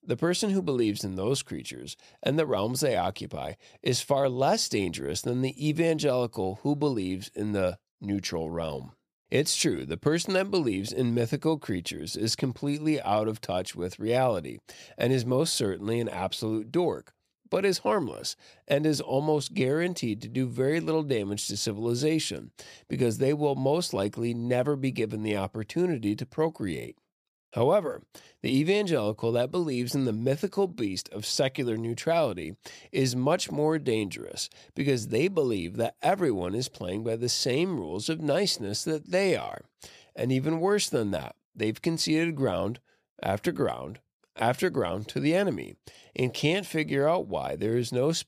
the person who believes in those creatures and the realms they occupy is far less dangerous than the evangelical who believes in the neutral realm. It's true, the person that believes in mythical creatures is completely out of touch with reality and is most certainly an absolute dork, but is harmless and is almost guaranteed to do very little damage to civilization because they will most likely never be given the opportunity to procreate. However, the evangelical that believes in the mythical beast of secular neutrality is much more dangerous because they believe that everyone is playing by the same rules of niceness that they are. And even worse than that, they've conceded ground after ground after ground to the enemy and can't figure out why there is no